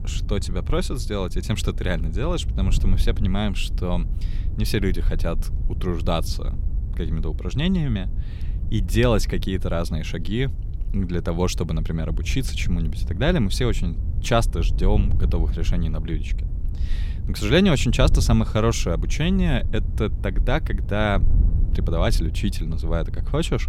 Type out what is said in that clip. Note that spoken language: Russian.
что тебя просят сделать, и тем, что ты реально делаешь, потому что мы все понимаем, что не все люди хотят утруждаться какими-то упражнениями и делать какие-то разные шаги для того, чтобы, например, обучиться чему-нибудь и так далее. Мы все очень часто ждем готовых решений на блюдечке. Но, к сожалению, очень часто самое хорошее обучение это тогда, когда преподаватель, учитель, называет это как